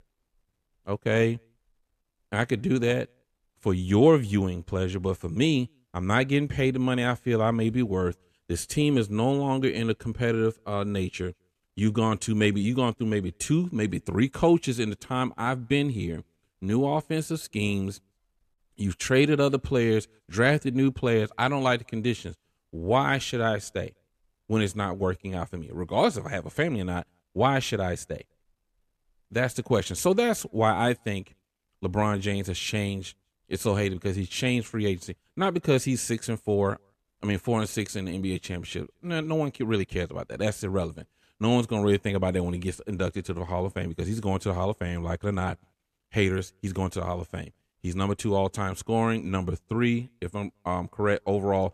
okay i could do that for your viewing pleasure, but for me, I'm not getting paid the money I feel I may be worth. This team is no longer in a competitive uh nature. You've gone to maybe you gone through maybe two, maybe three coaches in the time I've been here. New offensive schemes. You've traded other players, drafted new players. I don't like the conditions. Why should I stay when it's not working out for me? Regardless if I have a family or not, why should I stay? That's the question. So that's why I think LeBron James has changed it's so hated because he changed free agency, not because he's six and four. I mean, four and six in the NBA championship. No, no one really cares about that. That's irrelevant. No one's gonna really think about that when he gets inducted to the Hall of Fame because he's going to the Hall of Fame, like or not, haters. He's going to the Hall of Fame. He's number two all-time scoring, number three if I'm um, correct, overall